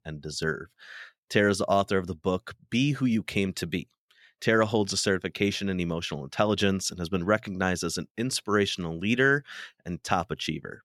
and deserve. Tara is the author of the book, Be Who You Came to Be. Tara holds a certification in emotional intelligence and has been recognized as an inspirational leader and top achiever.